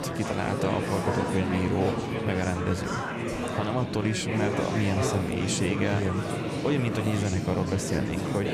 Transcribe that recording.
kitalálta a forgatókönyvíró, meg a rendező, hanem attól is, mert milyen a személyisége. Igen. Olyan, mint hogy ízenek arról beszélnénk, hogy